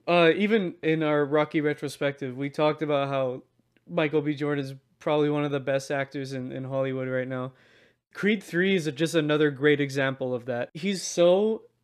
Uh, even in our Rocky retrospective, we talked about how Michael B. Jordan is probably one of the best actors in, in Hollywood right now. Creed Three is just another great example of that. He's so